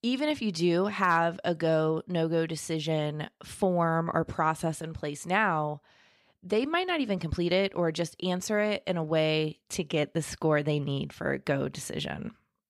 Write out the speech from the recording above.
Even if you do have a go, no go decision form or process in place now, they might not even complete it or just answer it in a way to get the score they need for a go decision.